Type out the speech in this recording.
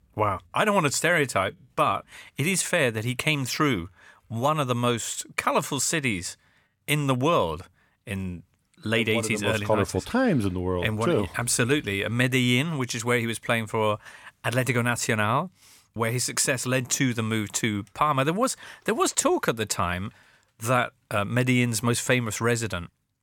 Wow. I don't want to stereotype, but it is fair that he came through one of the most colourful cities in the world in late eighties, early nineties. colourful times in the world, in too. Of, absolutely, Medellin, which is where he was playing for Atletico Nacional, where his success led to the move to Parma. There was there was talk at the time that uh, Medellin's most famous resident